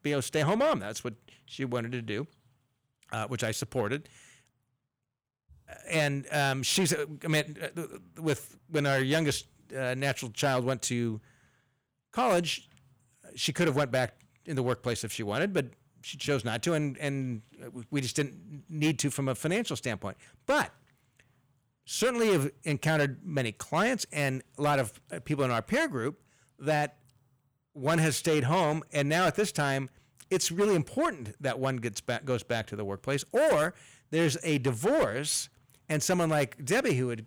be you a know, stay home mom. That's what she wanted to do. Uh, Which I supported, and um, she's—I mean, with when our youngest uh, natural child went to college, she could have went back in the workplace if she wanted, but she chose not to, and and we just didn't need to from a financial standpoint. But certainly have encountered many clients and a lot of people in our peer group that one has stayed home, and now at this time. It's really important that one gets back, goes back to the workplace. Or there's a divorce, and someone like Debbie, who had